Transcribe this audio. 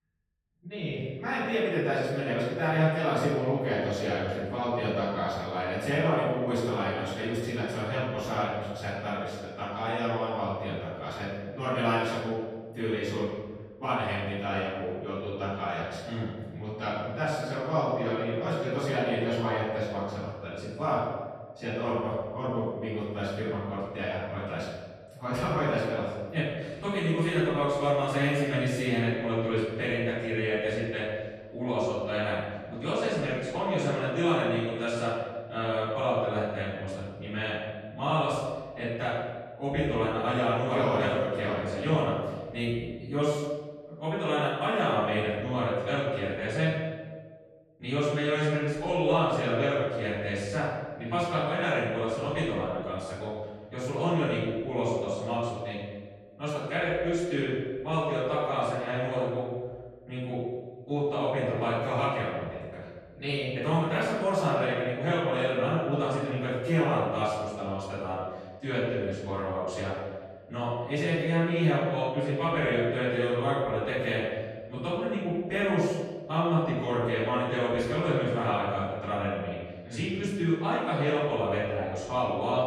Niin. Mä en tiedä, miten tämä siis menee, koska täällä ihan Kelan sivu lukee tosiaan just, että valtio takaa sellainen. Että se eroaa niin kuin muista lainoista just sillä, että se on helppo saada, koska sä et tarvi sitä takaajaa, vaan valtio takaa. Se, normilainas joku tyyli sun vanhempi tai joku joutuu takaajaksi. Mm. Mutta, mutta, tässä se on valtio, niin olisiko se tosiaan niin, että jos vaan jättäisi maksamatta, niin sitten vaan sieltä Orpo, Orpo vinguttaisi firmakorttia ja hoitaisi Hoita, – Hoitaisi pelat. Yep. – Toki niin kuin siinä tapauksessa varmaan se ensin menisi siihen, että mulle tulisi perintäkirjeet ja sitten ulosotto ja näin. Mutta jos esimerkiksi on jo semmoinen tilanne, niin kuin tässä palautte lähettäjä nyt muista, nimeä niin Maalas, että opintolaina ajaa nuoret joone, velkakierteeseen. Joone. Joona, niin jos opintolainen ajaa meidät nuoret velkakierteeseen, niin jos me jo esimerkiksi ollaan siellä velkakierteessä, niin hmm. paskaako enää rimpuilla sen opintolainan kanssa, kun jos sulla on jo niin ulosotossa maksut, niin nostat kädet pystyy valtio takaa sen ja ei muuta kuin, niin kuin uutta opintopaikkaa hakemaan, tiedäkään. Niin. Et onko tässä porsaan reikä niin helpolle elämän? Aina puhutaan siitä, niin kuin, että Kelan taskusta nostetaan työttömyyskorvauksia. No ei se ehkä ihan niin helppoa Kyllä siinä joutuu aika paljon tekemään, mutta tuommoinen niin perus ammatti on oon itse esimerkiksi vähän aikaa tätä tradenomia. Mm. siinä pystyy aika helpolla vetää, jos haluaa,